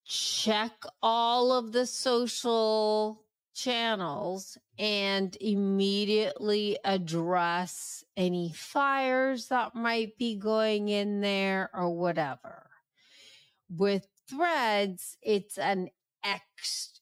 check all of the social channels and immediately address any fires that might be going in there or whatever with threads it's an x